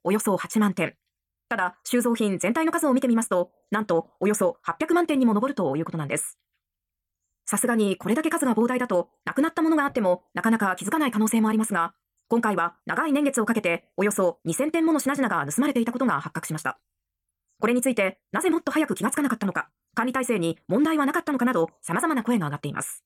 およそ8万点。ただ、収蔵品全体の数を見てみますと、なんと、およそ800万点にも上るということなんです。さすがに、これだけ数が膨大だと、亡くなったものがあっても、なかなか気づかない可能性もありますが、今回は長い年月をかけて、およそ2000点もの品々が盗まれていたことが発覚しました。これについて、なぜもっと早く気がつかなかったのか、管理体制に問題はなかったのかなど、さまざまな声が上がっています